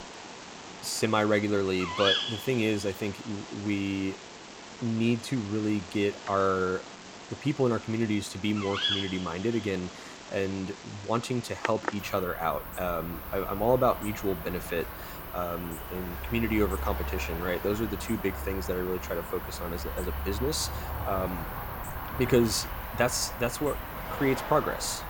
semi regularly, but the thing is, I think we need to really get our the people in our communities to be more community minded again and wanting to help each other out. Um, I, I'm all about mutual benefit um, and community over competition. Right? Those are the two big things that I really try to focus on as as a business, um, because that's that's what creates progress